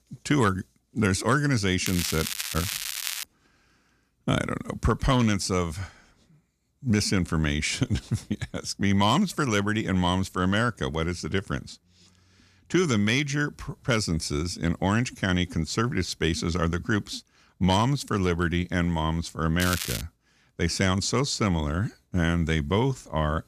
two org- there's organizations that are. I don't know, proponents of misinformation if you ask me, "Moms for Liberty and "Moms for America." What is the difference? Two of the major presences in Orange County conservative spaces are the groups "Moms for Liberty" and "Moms for America." They sound so similar, and they both are